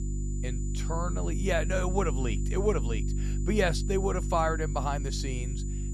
internally, yeah, no, it would have leaked. It would have leaked. But yes, they would have fired him behind the scenes,